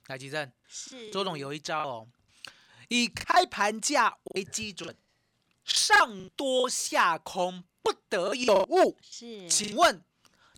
来吉正是周总有一招哦，以开盘价为基准，上多下空不得有误。是，请问